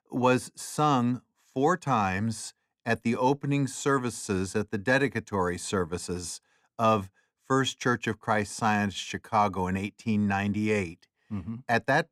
was sung four times at the opening services, at the dedicatory services of First Church of Christ Science Chicago in 1898. Mm-hmm. At that